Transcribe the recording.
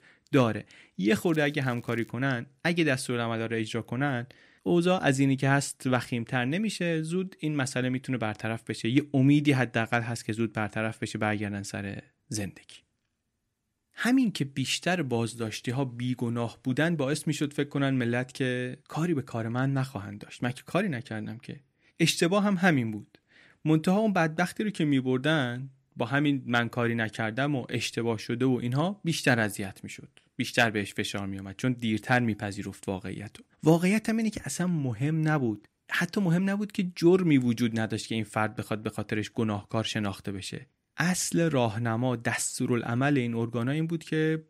داره یه خورده اگه همکاری کنن اگه دستور عمل را اجرا کنن اوضاع از اینی که هست وخیمتر نمیشه زود این مسئله میتونه برطرف بشه یه امیدی حداقل هست که زود برطرف بشه برگردن سر زندگی همین که بیشتر بازداشتی ها بیگناه بودن باعث میشد فکر کنن ملت که کاری به کار من نخواهند داشت من که کاری نکردم که اشتباه هم همین بود منتها اون بدبختی رو که میبردن با همین من کاری نکردم و اشتباه شده و اینها بیشتر اذیت میشد بیشتر بهش فشار می آمد. چون دیرتر میپذیرفت واقعیت واقعیت همینه اینه که اصلا مهم نبود حتی مهم نبود که جرمی وجود نداشت که این فرد بخواد به خاطرش گناهکار شناخته بشه اصل راهنما دستورالعمل این ارگان ها این بود که